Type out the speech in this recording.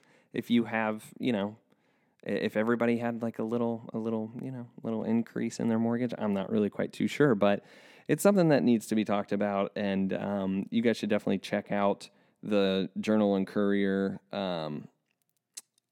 if you have, you know, if everybody had like a little, a little, you know, little increase in their mortgage? I'm not really quite too sure, but it's something that needs to be talked about. And um, you guys should definitely check out the Journal and Courier um,